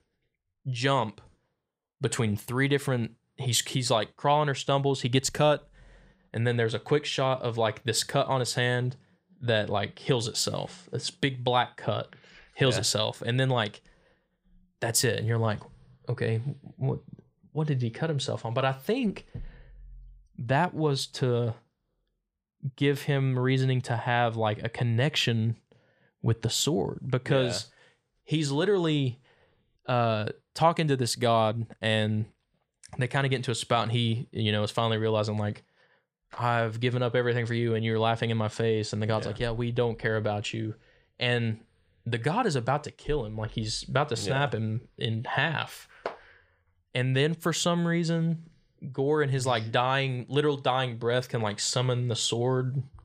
jump between three different he's he's like crawling or stumbles, he gets cut and then there's a quick shot of like this cut on his hand that like heals itself. This big black cut heals yeah. itself and then like that's it and you're like okay, what what did he cut himself on? But I think that was to give him reasoning to have like a connection with the sword because yeah. he's literally uh talking to this god and they kind of get into a spout and he you know is finally realizing like I've given up everything for you and you're laughing in my face and the god's yeah. like yeah we don't care about you and the god is about to kill him like he's about to snap yeah. him in half and then for some reason Gore and his like dying, literal dying breath can like summon the sword